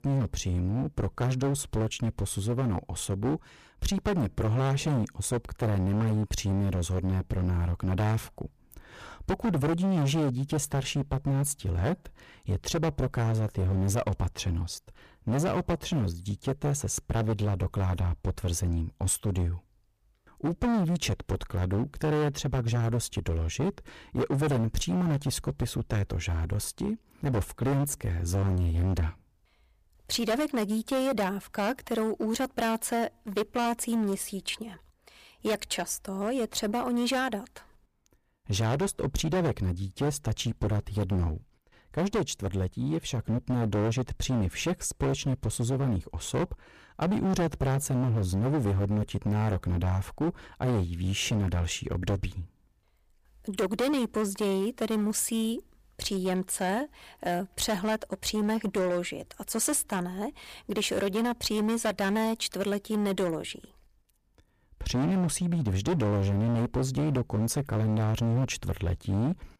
příjmu pro každou společně posuzovanou osobu, případně prohlášení osob, které nemají příjmy rozhodné pro nárok na dávku. Pokud v rodině žije dítě starší 15 let, je třeba prokázat jeho nezaopatřenost. Nezaopatřenost dítěte se zpravidla dokládá potvrzením o studiu. Úplný výčet podkladů, které je třeba k žádosti doložit, je uveden přímo na tiskopisu této žádosti nebo v klientské zóně Jenda. Přídavek na dítě je dávka, kterou úřad práce vyplácí měsíčně. Jak často je třeba o ní žádat? Žádost o přídavek na dítě stačí podat jednou. Každé čtvrtletí je však nutné doložit příjmy všech společně posuzovaných osob. Aby úřad práce mohl znovu vyhodnotit nárok na dávku a její výši na další období. Dokdy nejpozději tedy musí příjemce přehled o příjmech doložit? A co se stane, když rodina příjmy za dané čtvrtletí nedoloží? Příjmy musí být vždy doloženy nejpozději do konce kalendářního čtvrtletí,